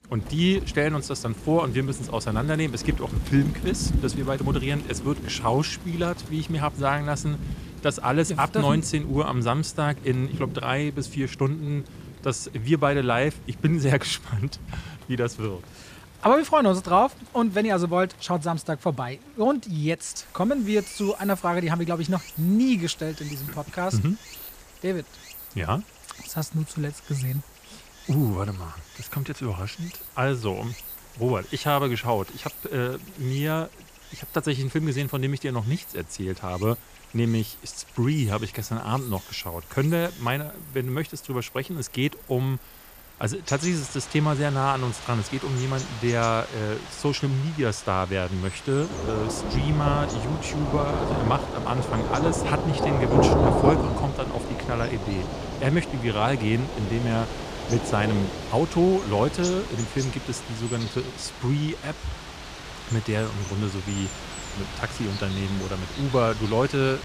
Ja. Und die stellen uns das dann vor und wir müssen es auseinandernehmen. Es gibt auch einen Filmquiz, das wir beide moderieren. Es wird geschauspielert, wie ich mir habe sagen lassen. Das alles ja, ab das 19 n- Uhr am Samstag in, ich glaube, drei bis vier Stunden, dass wir beide live. Ich bin sehr gespannt, wie das wird. Aber wir freuen uns drauf. Und wenn ihr also wollt, schaut Samstag vorbei. Und jetzt kommen wir zu einer Frage, die haben wir, glaube ich, noch nie gestellt in diesem Podcast. Mhm. David. Ja. Was hast du zuletzt gesehen? Uh, warte mal. Das kommt jetzt überraschend. Also, Robert, ich habe geschaut. Ich habe äh, mir. Ich habe tatsächlich einen Film gesehen, von dem ich dir noch nichts erzählt habe. Nämlich Spree habe ich gestern Abend noch geschaut. Können wir, meine, wenn du möchtest, darüber sprechen? Es geht um. Also tatsächlich ist das Thema sehr nah an uns dran. Es geht um jemanden, der äh, Social Media Star werden möchte, äh, Streamer, YouTuber, also er macht am Anfang alles, hat nicht den gewünschten Erfolg und kommt dann auf die Knaller-Idee. Er möchte viral gehen, indem er mit seinem Auto Leute, in dem Film gibt es die sogenannte Spree-App, mit der im Grunde so wie mit einem Taxiunternehmen oder mit Uber, du Leute